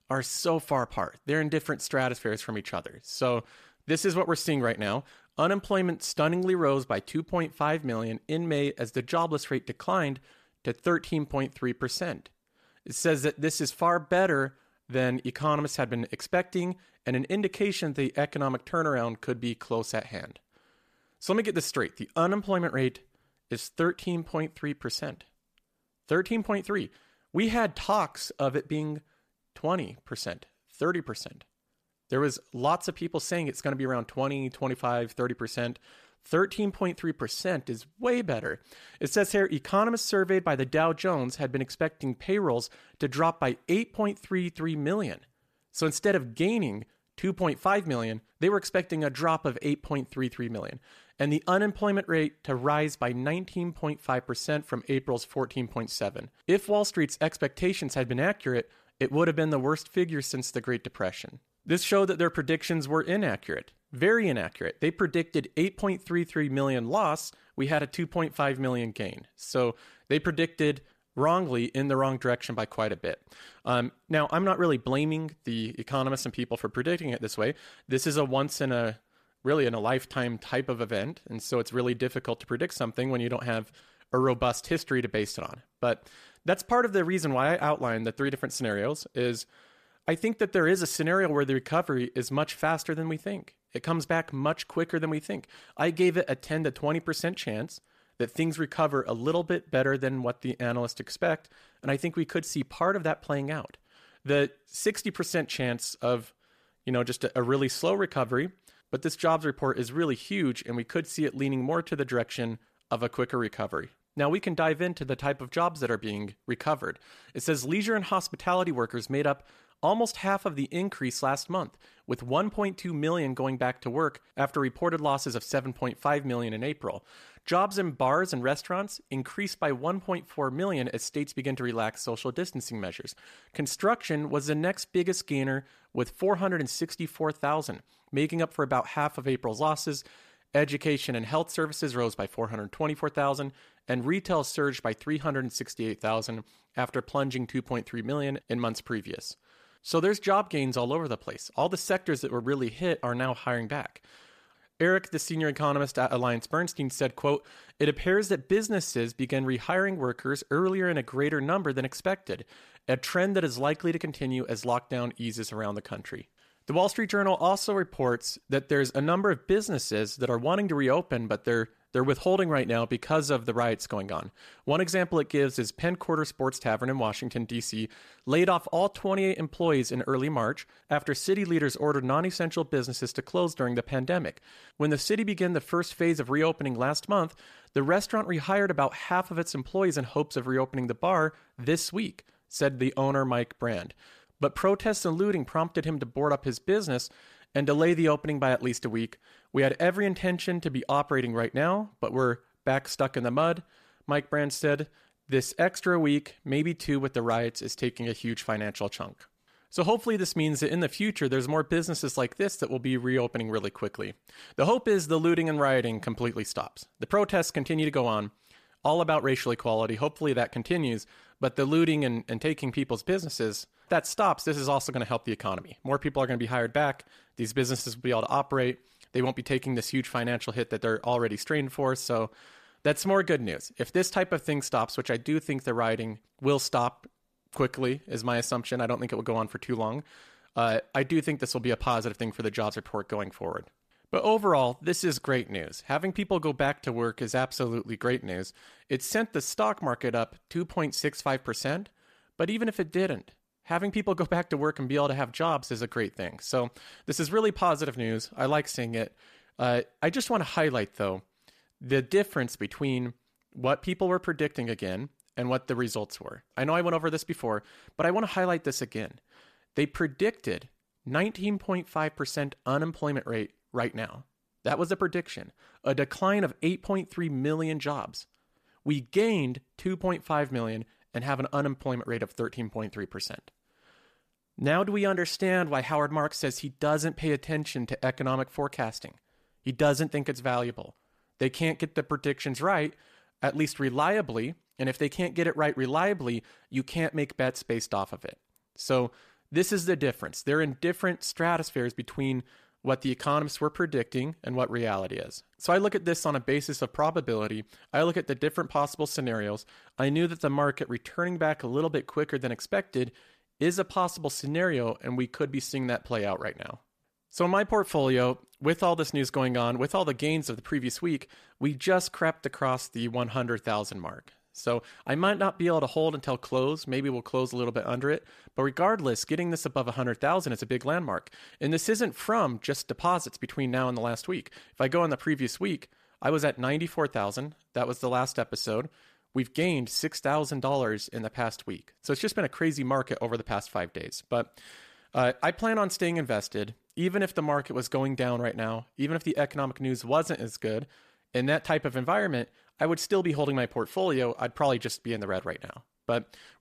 are so far apart. They're in different stratospheres from each other. So this is what we're seeing right now unemployment stunningly rose by 2.5 million in may as the jobless rate declined to 13.3% it says that this is far better than economists had been expecting and an indication the economic turnaround could be close at hand so let me get this straight the unemployment rate is 13.3% 13.3 we had talks of it being 20% 30% there was lots of people saying it's going to be around 20, 25, 30%. 13.3% is way better. It says here economists surveyed by the Dow Jones had been expecting payrolls to drop by 8.33 million. So instead of gaining 2.5 million, they were expecting a drop of 8.33 million and the unemployment rate to rise by 19.5% from April's 14.7. If Wall Street's expectations had been accurate, it would have been the worst figure since the Great Depression this showed that their predictions were inaccurate very inaccurate they predicted 8.33 million loss we had a 2.5 million gain so they predicted wrongly in the wrong direction by quite a bit um, now i'm not really blaming the economists and people for predicting it this way this is a once in a really in a lifetime type of event and so it's really difficult to predict something when you don't have a robust history to base it on but that's part of the reason why i outlined the three different scenarios is I think that there is a scenario where the recovery is much faster than we think. It comes back much quicker than we think. I gave it a 10 to 20% chance that things recover a little bit better than what the analysts expect, and I think we could see part of that playing out. The 60% chance of, you know, just a really slow recovery, but this jobs report is really huge and we could see it leaning more to the direction of a quicker recovery. Now we can dive into the type of jobs that are being recovered. It says leisure and hospitality workers made up Almost half of the increase last month, with 1.2 million going back to work after reported losses of 7.5 million in April. Jobs in bars and restaurants increased by 1.4 million as states began to relax social distancing measures. Construction was the next biggest gainer, with 464,000 making up for about half of April's losses. Education and health services rose by 424,000, and retail surged by 368,000 after plunging 2.3 million in months previous so there's job gains all over the place all the sectors that were really hit are now hiring back eric the senior economist at alliance bernstein said quote it appears that businesses began rehiring workers earlier in a greater number than expected a trend that is likely to continue as lockdown eases around the country the wall street journal also reports that there's a number of businesses that are wanting to reopen but they're they're withholding right now because of the riots going on. One example it gives is Penn Quarter Sports Tavern in Washington, D.C. laid off all 28 employees in early March after city leaders ordered non essential businesses to close during the pandemic. When the city began the first phase of reopening last month, the restaurant rehired about half of its employees in hopes of reopening the bar this week, said the owner, Mike Brand. But protests and looting prompted him to board up his business. And delay the opening by at least a week. We had every intention to be operating right now, but we're back stuck in the mud. Mike Brand said, This extra week, maybe two with the riots, is taking a huge financial chunk. So, hopefully, this means that in the future, there's more businesses like this that will be reopening really quickly. The hope is the looting and rioting completely stops. The protests continue to go on. All about racial equality. Hopefully, that continues. But the looting and, and taking people's businesses—that stops. This is also going to help the economy. More people are going to be hired back. These businesses will be able to operate. They won't be taking this huge financial hit that they're already strained for. So, that's more good news. If this type of thing stops, which I do think the rioting will stop quickly, is my assumption. I don't think it will go on for too long. Uh, I do think this will be a positive thing for the jobs report going forward but overall this is great news having people go back to work is absolutely great news it sent the stock market up 2.65% but even if it didn't having people go back to work and be able to have jobs is a great thing so this is really positive news i like seeing it uh, i just want to highlight though the difference between what people were predicting again and what the results were i know i went over this before but i want to highlight this again they predicted 19.5% unemployment rate right now that was a prediction a decline of 8.3 million jobs we gained 2.5 million and have an unemployment rate of 13.3% now do we understand why howard marx says he doesn't pay attention to economic forecasting he doesn't think it's valuable they can't get the predictions right at least reliably and if they can't get it right reliably you can't make bets based off of it so this is the difference they're in different stratospheres between what the economists were predicting and what reality is. So I look at this on a basis of probability. I look at the different possible scenarios. I knew that the market returning back a little bit quicker than expected is a possible scenario, and we could be seeing that play out right now. So in my portfolio, with all this news going on, with all the gains of the previous week, we just crept across the 100,000 mark so i might not be able to hold until close maybe we'll close a little bit under it but regardless getting this above 100000 is a big landmark and this isn't from just deposits between now and the last week if i go on the previous week i was at 94000 that was the last episode we've gained 6000 dollars in the past week so it's just been a crazy market over the past five days but uh, i plan on staying invested even if the market was going down right now even if the economic news wasn't as good in that type of environment I would still be holding my portfolio. I'd probably just be in the red right now. But